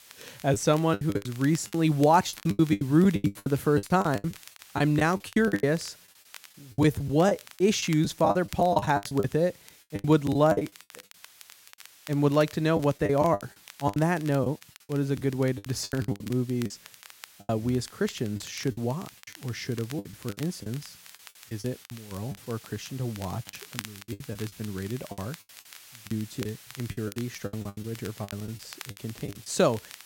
As someone who has recently watched the movie Rudy for the first time, I'm now curious with what issues Father Paul has with it and would like and would like to know what they are. On that note, what is a good way to discern what movies uh, we as Christians should watch or should avoid? For instance, is it moral for a Christian to watch a movie that has been rated R? due to impurity strong language or violence it contains so